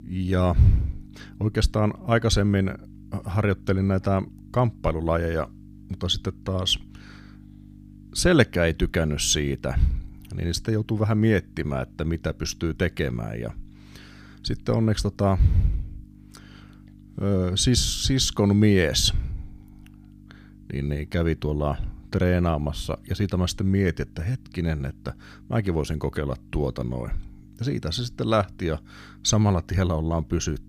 Ja oikeastaan aikaisemmin harjoittelin näitä kamppailulajeja, mutta sitten taas selkä ei tykännyt siitä, niin sitten joutuu vähän miettimään, että mitä pystyy tekemään. Ja sitten onneksi tota, ö, sis, siskon mies, niin kävi tuolla treenaamassa ja siitä mä sitten mietin, että hetkinen, että mäkin voisin kokeilla tuota noin. Ja siitä se sitten lähti ja samalla tiellä ollaan